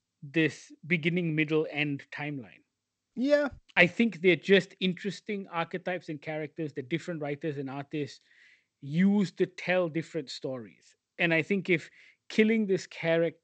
this beginning middle end timeline yeah i think they're just interesting archetypes and characters that different writers and artists use to tell different stories and i think if killing this